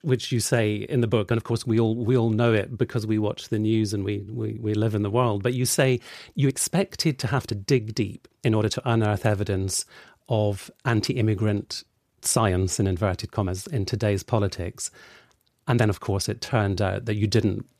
which you say in the book, and of course we all we all know it because we watch the news and we, we we live in the world. But you say you expected to have to dig deep in order to unearth evidence of anti-immigrant science in inverted commas in today's politics, and then of course it turned out that you didn't